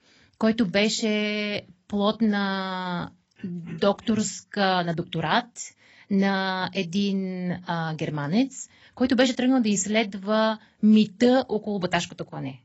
който беше плод на докторска, на докторат на един а, германец, който беше тръгнал да изследва мита около Баташкото клане.